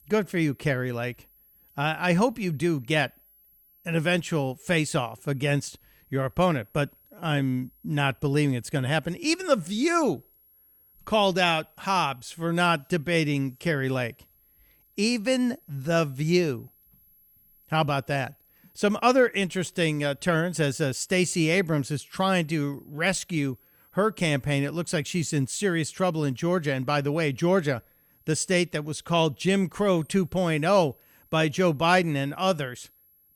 Good for you, Kerry Lake. Uh, I hope you do get an eventual face off against your opponent, but I'm not believing it's going to happen. Even The View called out Hobbs for not debating Kerry Lake. Even the view. How about that? Some other interesting uh, turns, as uh, Stacey Abrams is trying to rescue her campaign. It looks like she's in serious trouble in Georgia. And by the way, Georgia, the state that was called Jim Crow 2.0 by Joe Biden and others,